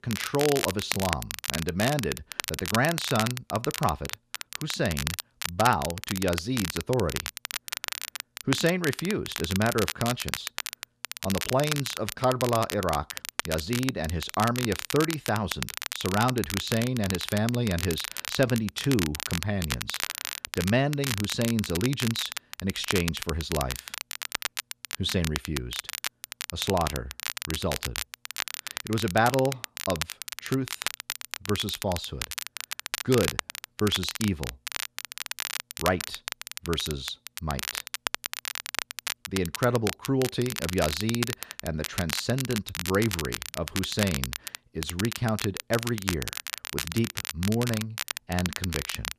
control of Islam and demanded that the grandson of the Prophet, Hussein, bow to Yazid's authority. Hussein refused as a matter of conscience. On the plains of Karbala, Iraq, Yazid and his army of 30,000 surrounded Hussein and his family and his 72 companions, demanding Hussein's allegiance in exchange for his life. Hussein refused. A slaughter resulted. It was a battle of truth versus falsehood, good versus evil, right versus might the incredible cruelty of yazid and the transcendent bravery of hussein is recounted every year with deep mourning and conviction.